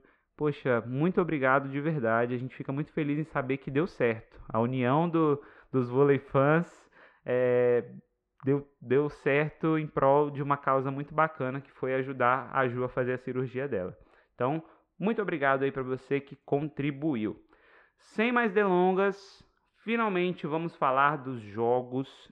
Poxa, muito obrigado de verdade. A gente fica muito feliz em saber que deu certo. A união do, dos vôlei fãs é, deu, deu certo em prol de uma causa muito bacana que foi ajudar a Ju a fazer a cirurgia dela. Então, muito obrigado aí para você que contribuiu. Sem mais delongas, finalmente vamos falar dos jogos,